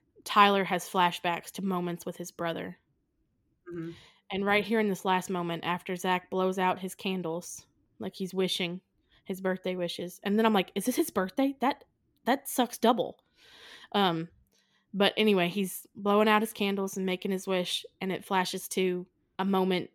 Tyler has flashbacks to moments with his brother, mm-hmm. and right here in this last moment, after Zach blows out his candles, like he's wishing his birthday wishes, and then I'm like, "Is this his birthday? That that sucks double." Um, but anyway, he's blowing out his candles and making his wish, and it flashes to a moment